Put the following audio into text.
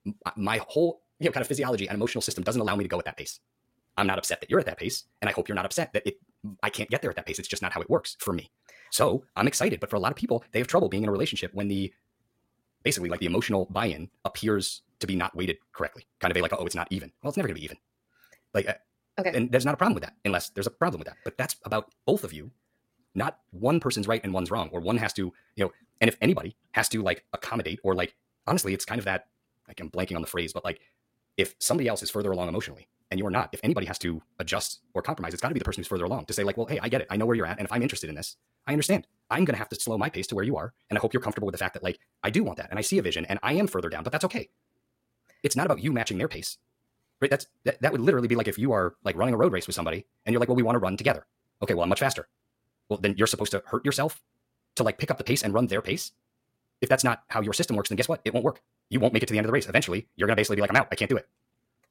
my whole, you know, kind of physiology and emotional system doesn't allow me to go at that pace. I'm not upset that you're at that pace. And I hope you're not upset that it, I can't get there at that pace. It's just not how it works for me. So, I'm excited, but for a lot of people, they have trouble being in a relationship when the basically like the emotional buy in appears to be not weighted correctly. Kind of a like, uh oh, it's not even. Well, it's never going to be even. Like, okay. And there's not a problem with that unless there's a problem with that. But that's about both of you, not one person's right and one's wrong, or one has to, you know. And if anybody has to like accommodate or like, honestly, it's kind of that, like I'm blanking on the phrase, but like, if somebody else is further along emotionally and you're not, if anybody has to adjust or compromise, it's got to be the person who's further along to say like, well, Hey, I get it. I know where you're at. And if I'm interested in this, I understand. I'm going to have to slow my pace to where you are. And I hope you're comfortable with the fact that like, I do want that. And I see a vision and I am further down, but that's okay. It's not about you matching their pace. Right. That's that, that would literally be like if you are like running a road race with somebody and you're like, well, we want to run together. Okay. Well, I'm much faster. Well, then you're supposed to hurt yourself to like pick up the pace and run their pace. If that's not how your system works, then guess what? It won't work. You won't make it to the end of the race. Eventually, you're going to basically be like, I'm out. I can't do it.